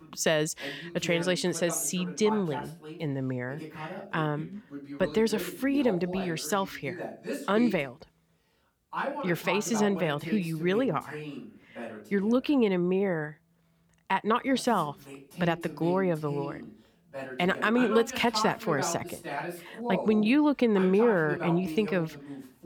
says a translation that says see dimly in the mirror. Um, mm-hmm. but there's a freedom to be yourself here, unveiled. Your face is unveiled, who you really are. You're looking in a mirror at not yourself, but at the glory of the Lord. And I mean, let's catch that for a second. Like when you look in the mirror and you think of